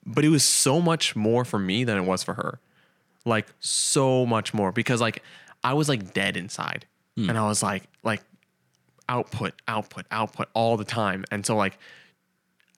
but it was so much more for me than it was for her. Like, so much more because, like, I was like dead inside. Hmm. And I was like like output, output, output all the time. And so like